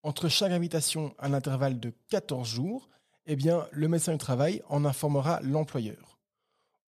entre chaque invitation un intervalle de 14 jours, eh bien, le médecin du travail en informera l'employeur.